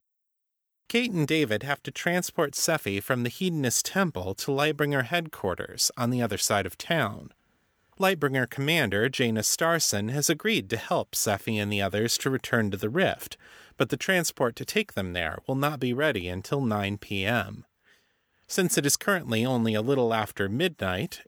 Kate and David have to transport Seffi from the Hedonist Temple to Lightbringer Headquarters on the other side of town. Lightbringer commander, Jana Starson, has agreed to help Seffi and the others to return to the Rift, but the transport to take them there will not be ready until 9 p.m. Since it is currently only a little after midnight,